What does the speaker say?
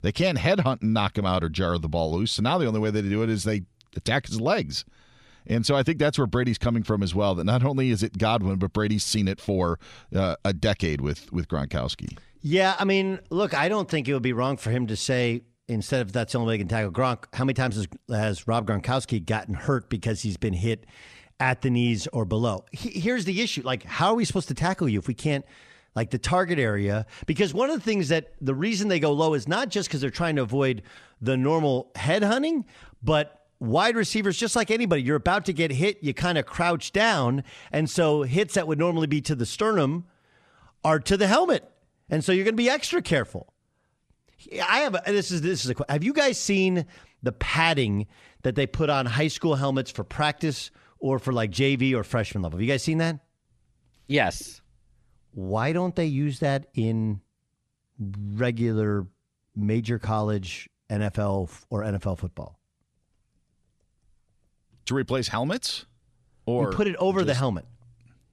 They can't headhunt and knock him out or jar the ball loose. So now the only way they do it is they attack his legs. And so I think that's where Brady's coming from as well. That not only is it Godwin, but Brady's seen it for uh, a decade with, with Gronkowski. Yeah, I mean, look, I don't think it would be wrong for him to say instead of that's the only way we can tackle Gronk. How many times has, has Rob Gronkowski gotten hurt because he's been hit at the knees or below? H- here's the issue: like, how are we supposed to tackle you if we can't like the target area? Because one of the things that the reason they go low is not just because they're trying to avoid the normal head hunting, but Wide receivers, just like anybody, you're about to get hit. You kind of crouch down, and so hits that would normally be to the sternum are to the helmet, and so you're going to be extra careful. I have this is this is a have you guys seen the padding that they put on high school helmets for practice or for like JV or freshman level? Have you guys seen that? Yes. Why don't they use that in regular major college NFL or NFL football? to replace helmets or you put it over just, the helmet